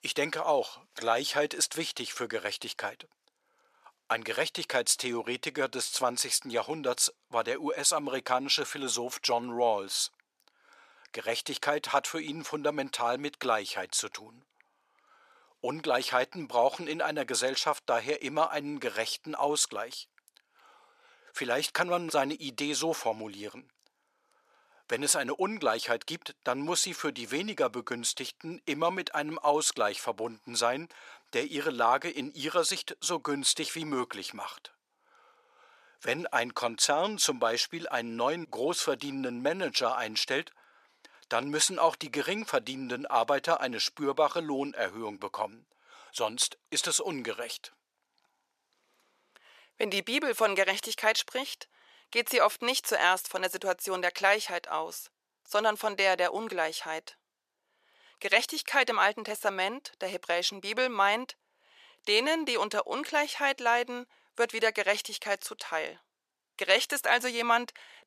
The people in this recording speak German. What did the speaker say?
Ich denke auch, Gleichheit ist wichtig für Gerechtigkeit. Ein Gerechtigkeitstheoretiker des 20. Jahrhunderts war der US-amerikanische Philosoph John Rawls. Gerechtigkeit hat für ihn fundamental mit Gleichheit zu tun. Ungleichheiten brauchen in einer Gesellschaft daher immer einen gerechten Ausgleich. Vielleicht kann man seine Idee so formulieren. Wenn es eine Ungleichheit gibt, dann muss sie für die weniger Begünstigten immer mit einem Ausgleich verbunden sein, der ihre Lage in ihrer Sicht so günstig wie möglich macht. Wenn ein Konzern zum Beispiel einen neuen großverdienenden Manager einstellt, dann müssen auch die geringverdienenden Arbeiter eine spürbare Lohnerhöhung bekommen. Sonst ist es ungerecht. Wenn die Bibel von Gerechtigkeit spricht, geht sie oft nicht zuerst von der Situation der Gleichheit aus, sondern von der der Ungleichheit. Gerechtigkeit im Alten Testament, der hebräischen Bibel, meint Denen, die unter Ungleichheit leiden, wird wieder Gerechtigkeit zuteil. Gerecht ist also jemand,